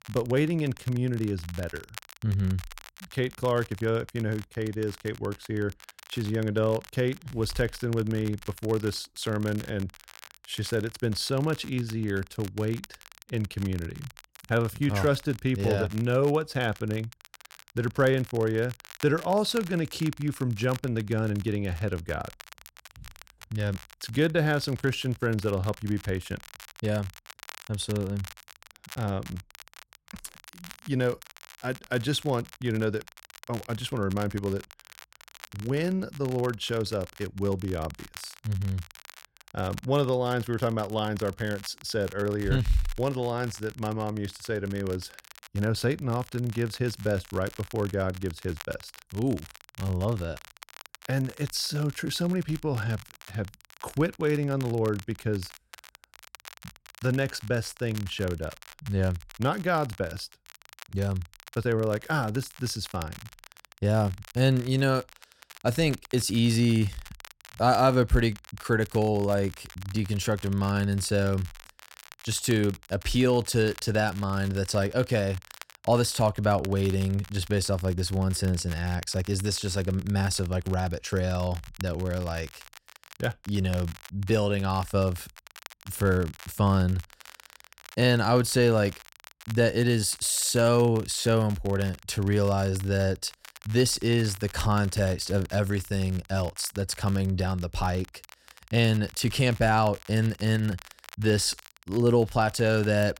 but waiting in community is better. Mm-hmm. Kate Clark, if you if you know who Kate is, Kate works here. She's a young adult. Kate was texting with me before this sermon, and she said it's been so much easier to wait in community. Have a few oh, trusted people yeah. that know what's happening, that are praying for you, that are also going to keep you from jumping the gun and getting ahead of God. Yeah, it's good to have some Christian friends that will help you be patient. Yeah, absolutely. Um you know, I I just want you to know that oh, I just want to remind people that when the Lord shows up, it will be obvious. Mm-hmm. Um, one of the lines we were talking about lines our parents said earlier. one of the lines that my mom used to say to me was, "You know, Satan often gives his best right before God gives his best." Ooh, I love that, and it's so true. So many people have have quit waiting on the Lord because the next best thing showed up. Yeah, not God's best. Yeah, but they were like, ah, this this is fine. Yeah, and you know, I think it's easy. I, I have a pretty critical, like, deconstructive mind, and so just to appeal to, to that mind, that's like, okay, all this talk about waiting, just based off like this one sentence in Acts, like, is this just like a massive like rabbit trail that we're like, yeah, you know, building off of for fun, and I would say like that it is so so important to realize that this is the context of everything else that's coming down the pike and to camp out in in this little plateau that